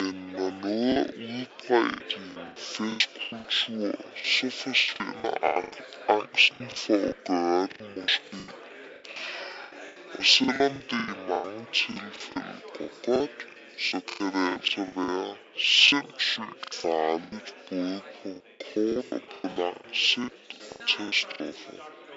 når noget er udbredt i en festkultur, så forsvinder angsten for at gøre det måske. Og selvom det i mange tilfælde går godt, så kan det altså være sindssygt farligt, både på kort og på lang sigt, at tage stoffer.